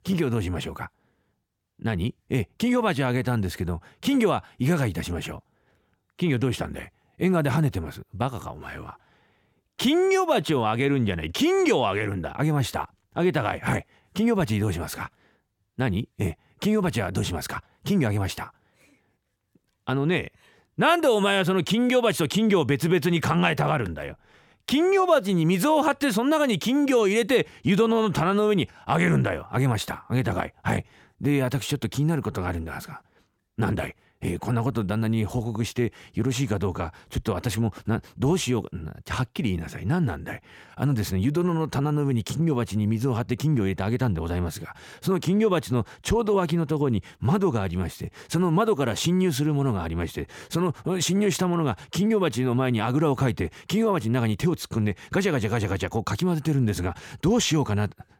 金魚どうしましょうかなえ金魚鉢あげたんですけど金魚はいかがい,いたしましょう金魚どうしたんだい縁側で跳ねてますバカかお前は金魚鉢をあげるんじゃない金魚をあげるんだあげましたあげたかいはい金魚鉢どうしますか何え金魚鉢はどうしますか金魚あげましたあのねなんでお前はその金魚鉢と金魚を別々に考えたがるんだよ金魚鉢に水を張ってその中に金魚を入れて湯殿の棚の上にあげるんだよあげましたあげたかいはいで私ちょっと気になることがあるんだが何だいえー、こんなこと旦那に報告してよろしいかどうかちょっと私もなどうしようかはっきり言いなさい何なんだいあのですね湯殿の棚の上に金魚鉢に水を張って金魚を入れてあげたんでございますがその金魚鉢のちょうど脇のところに窓がありましてその窓から侵入するものがありましてその侵入したものが金魚鉢の前にあぐらをかいて金魚鉢の中に手を突っ込んでガチャガチャガチャガチャこうかき混ぜてるんですがどうしようかな